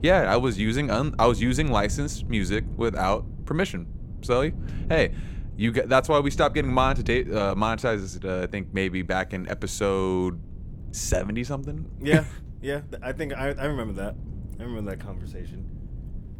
yeah i was using un- i was using licensed music without permission so hey you get that's why we stopped getting moneta- uh, monetized uh, i think maybe back in episode 70 something yeah yeah i think I, I remember that i remember that conversation